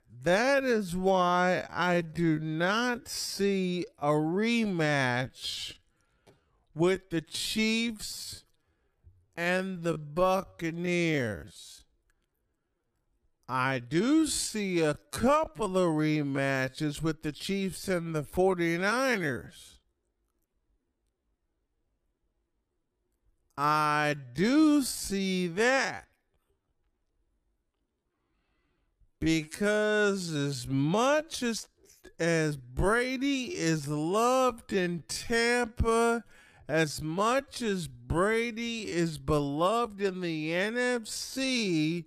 that is why I do not see a rematch with the Chiefs and the Buccaneers. I do see a couple of rematches with the Chiefs and the 49ers. I do see that. Because as much as, as Brady is loved in Tampa, as much as Brady is beloved in the NFC